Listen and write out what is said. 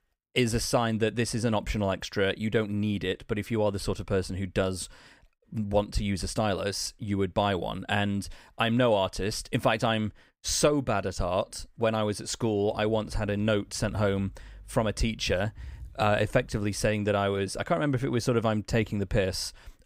is a sign that this is an optional extra. You don't need it. But if you are the sort of person who does want to use a stylus, you would buy one. And I'm no artist. In fact, I'm so bad at art. When I was at school, I once had a note sent home from a teacher. Uh, effectively saying that I was—I can't remember if it was sort of I'm taking the piss